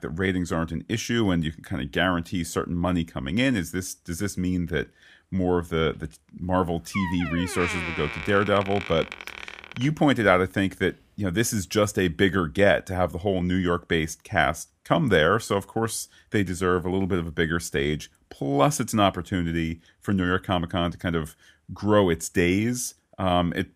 that ratings aren't an issue and you can kind of guarantee certain money coming in? Is this does this mean that more of the the Marvel TV resources will go to Daredevil? But you pointed out, I think, that you know this is just a bigger get to have the whole New York-based cast come there. So of course they deserve a little bit of a bigger stage. Plus, it's an opportunity for New York Comic Con to kind of grow its days. Um, it,